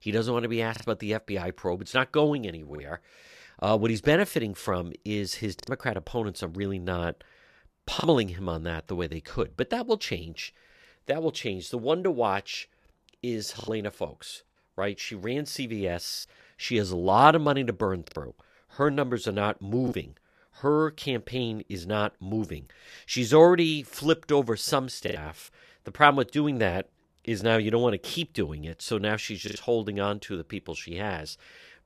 he doesn't want to be asked about the fbi probe it's not going anywhere uh, what he's benefiting from is his democrat opponents are really not pummeling him on that the way they could but that will change that will change the one to watch is helena folks right she ran cvs she has a lot of money to burn through. Her numbers are not moving. Her campaign is not moving. She's already flipped over some staff. The problem with doing that is now you don't want to keep doing it. So now she's just holding on to the people she has.